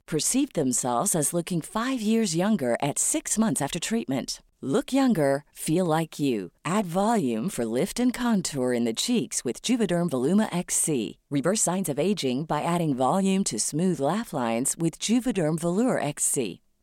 perceived themselves as looking 5 years younger at 6 months after treatment. Look younger, feel like you. Add volume for lift and contour in the cheeks with Juvederm Voluma XC. Reverse signs of aging by adding volume to smooth laugh lines with Juvederm Volure XC.